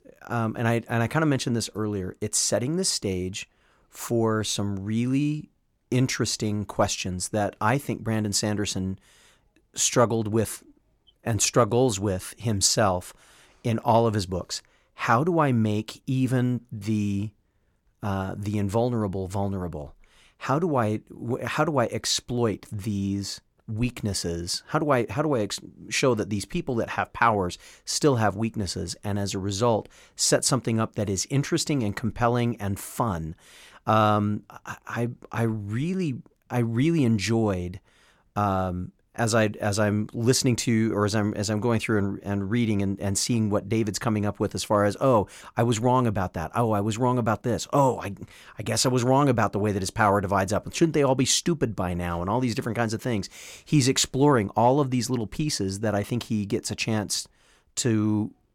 and I, and I kind of mentioned this earlier, it's setting the stage for some really interesting questions that I think Brandon Sanderson struggled with and struggles with himself in all of his books. How do I make even the, uh, the invulnerable vulnerable? How do I, how do I exploit these? weaknesses how do i how do i show that these people that have powers still have weaknesses and as a result set something up that is interesting and compelling and fun um, i i really i really enjoyed um, as I as I'm listening to or as I'm as I'm going through and, and reading and, and seeing what David's coming up with as far as oh I was wrong about that oh I was wrong about this oh I, I guess I was wrong about the way that his power divides up and shouldn't they all be stupid by now and all these different kinds of things he's exploring all of these little pieces that I think he gets a chance to